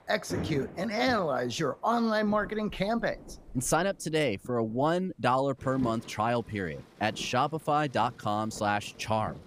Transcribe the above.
execute and analyze your online marketing campaigns and sign up today for a $1 per month trial period at shopify.com slash charm